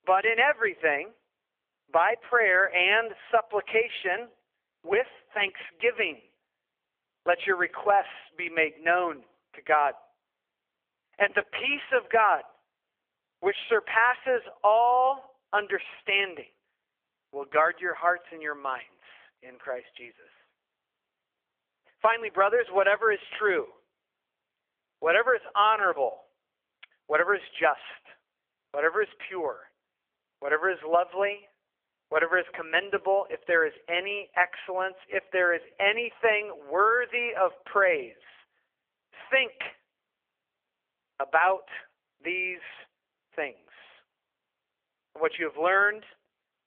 But in everything, by prayer and supplication, with thanksgiving, let your requests be made known to God. And the peace of God, which surpasses all understanding, will guard your hearts and your minds in Christ Jesus. Finally, brothers, whatever is true, Whatever is honorable, whatever is just, whatever is pure, whatever is lovely, whatever is commendable, if there is any excellence, if there is anything worthy of praise, think about these things. And what you have learned